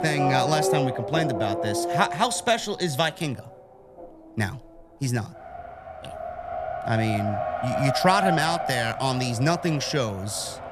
thing uh, last time we complained about this. How, how special is Vikingo? No, he's not. No. I mean, you, you trot him out there on these nothing shows.